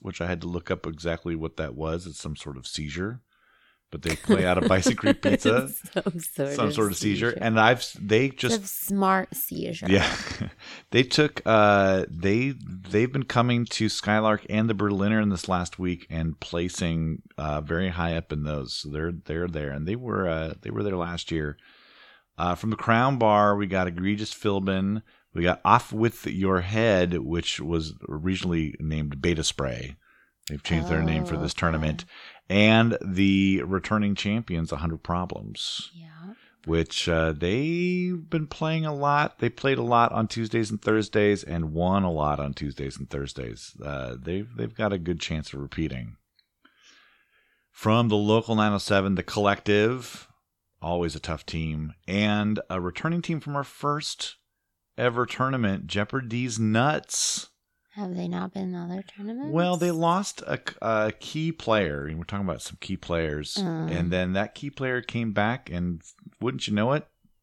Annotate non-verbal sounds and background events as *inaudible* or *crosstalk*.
which i had to look up exactly what that was it's some sort of seizure but they play out of bicycle pizza, *laughs* some sort some of, sort of seizure. seizure. And I've they just some smart seizure. Yeah, *laughs* they took. Uh, they they've been coming to Skylark and the Berliner in this last week and placing uh, very high up in those. So they're they're there, and they were uh, they were there last year. Uh, from the Crown Bar, we got egregious Philbin. We got off with your head, which was originally named Beta Spray. They've changed oh, their name for this tournament. Okay. And the returning champions, 100 Problems, yeah. which uh, they've been playing a lot. They played a lot on Tuesdays and Thursdays and won a lot on Tuesdays and Thursdays. Uh, they've, they've got a good chance of repeating. From the local 907, the Collective, always a tough team. And a returning team from our first ever tournament, Jeopardy's Nuts. Have they not been in the other tournaments? Well, they lost a, a key player. We're talking about some key players. Um. And then that key player came back, and wouldn't you know it,